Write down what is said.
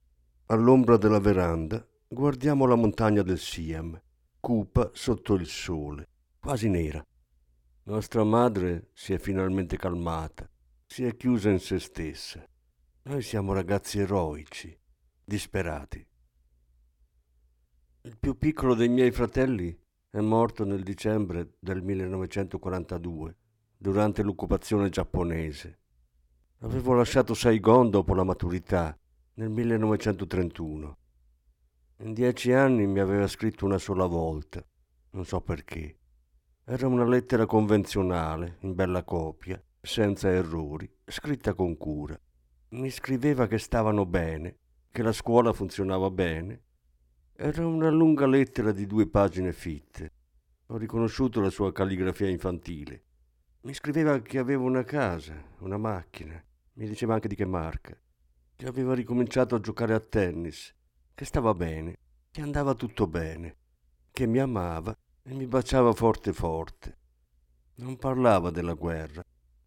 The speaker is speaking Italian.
All'ombra della veranda, guardiamo la montagna del Siam, cupa sotto il sole, quasi nera. Nostra madre si è finalmente calmata, si è chiusa in se stessa. Noi siamo ragazzi eroici, disperati. Il più piccolo dei miei fratelli è morto nel dicembre del 1942, durante l'occupazione giapponese. Avevo lasciato Saigon dopo la maturità, nel 1931. In dieci anni mi aveva scritto una sola volta, non so perché. Era una lettera convenzionale, in bella copia, senza errori, scritta con cura. Mi scriveva che stavano bene, che la scuola funzionava bene. Era una lunga lettera di due pagine fitte. Ho riconosciuto la sua calligrafia infantile. Mi scriveva che avevo una casa, una macchina. Mi diceva anche di che marca, che aveva ricominciato a giocare a tennis, che stava bene, che andava tutto bene, che mi amava e mi baciava forte forte. Non parlava della guerra